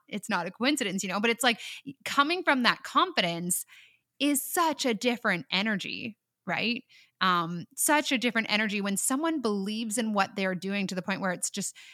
it's not a coincidence you know but it's like coming from that confidence is such a different energy right um such a different energy when someone believes in what they're doing to the point where it's just